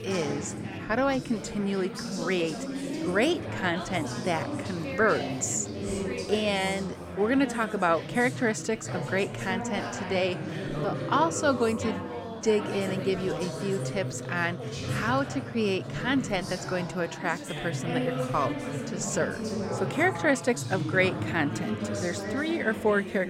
is how do I continually create great content that converts? And we're going to talk about characteristics of great content today, but also going to Dig in and give you a few tips on how to create content that's going to attract the person that you're called to serve. So, characteristics of great content. There's three or four